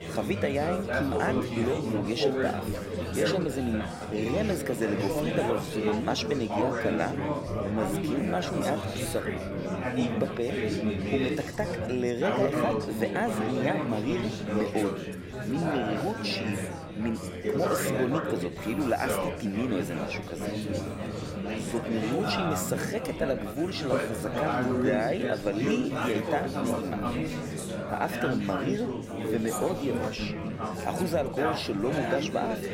חבית היין כמעט לא מורגשת באף, יש שם איזה מין רמז כזה לגופרית, אבל זה ממש בנגיעה קלה, מזכיר משהו מעט בשרי. בפה, הוא מתקתק לרגע אחד ואז נהיה מריר מאוד. מין מרירות שהיא מין כמו עשבונית כזאת, כאילו לאסתי טימין או איזה משהו כזה. זאת מרירות שהיא משחקת על הגבול של החזקה מדי, אבל לי היא, היא הייתה נעימה. האפטר מריר ומאוד יבש. אחוז האלכוהול שלא מורגש באף,